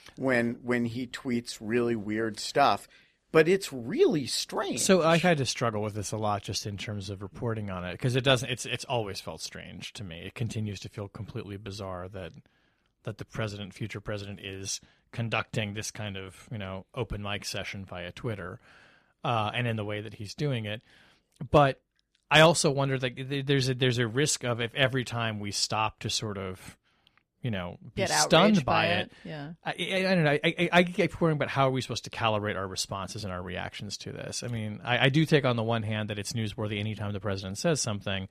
when when he tweets really weird stuff but it's really strange. So I had to struggle with this a lot just in terms of reporting on it because it doesn't it's it's always felt strange to me. It continues to feel completely bizarre that that the president future president is conducting this kind of you know open mic session via Twitter uh, and in the way that he's doing it, but. I also wonder that like, there's a, there's a risk of if every time we stop to sort of, you know, be Get stunned by it. it. Yeah. I, I, I don't. Know, I, I I keep worrying about how are we supposed to calibrate our responses and our reactions to this. I mean, I, I do take on the one hand that it's newsworthy anytime the president says something.